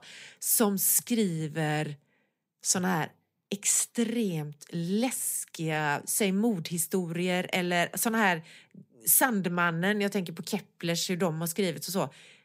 som skriver sådana här extremt läskiga, säg mordhistorier eller sådana här, Sandmannen, jag tänker på Keplers hur de har skrivit och så,